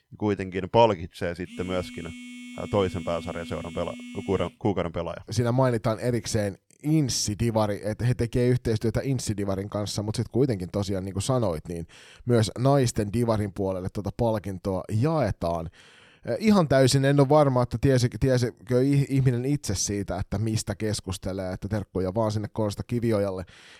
kuitenkin palkitsee sitten myöskin toisen pääsarjaseuran pela- kuuden, pelaaja. Siinä mainitaan erikseen Insidivari, että he tekevät yhteistyötä Insidivarin kanssa, mutta sitten kuitenkin tosiaan, niin kuin sanoit, niin myös naisten divarin puolelle tuota palkintoa jaetaan. Ihan täysin en ole varma, että tiesi, tiesikö ihminen itse siitä, että mistä keskustelee, että terkkuja vaan sinne koosta kiviojalle.